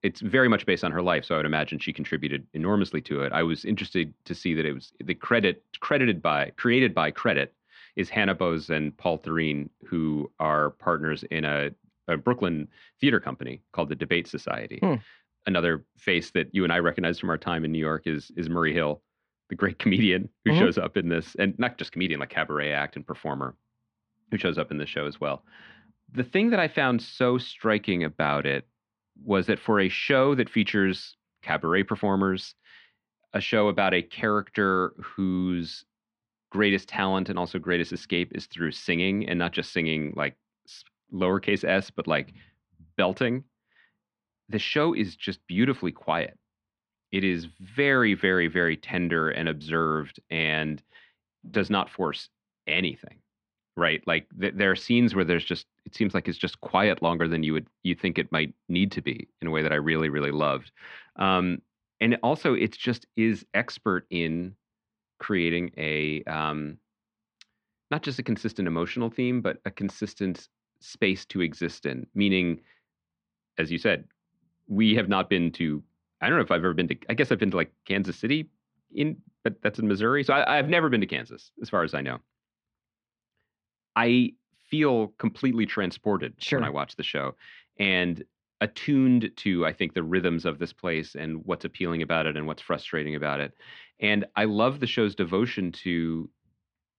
it's very much based on her life, so I would imagine she contributed enormously to it. I was interested to see that it was, the credit, credited by, created by credit, is Hannah Bose and Paul Therine, who are partners in a a Brooklyn theater company called the Debate Society. Mm. Another face that you and I recognize from our time in New York is, is Murray Hill, the great comedian who mm-hmm. shows up in this, and not just comedian, like cabaret act and performer who shows up in the show as well. The thing that I found so striking about it was that for a show that features cabaret performers, a show about a character whose greatest talent and also greatest escape is through singing, and not just singing like lowercase s but like belting the show is just beautifully quiet it is very very very tender and observed and does not force anything right like th- there are scenes where there's just it seems like it's just quiet longer than you would you think it might need to be in a way that i really really loved um and also it's just is expert in creating a um not just a consistent emotional theme but a consistent space to exist in. Meaning, as you said, we have not been to, I don't know if I've ever been to I guess I've been to like Kansas City in, but that's in Missouri. So I, I've never been to Kansas, as far as I know. I feel completely transported sure. when I watch the show and attuned to I think the rhythms of this place and what's appealing about it and what's frustrating about it. And I love the show's devotion to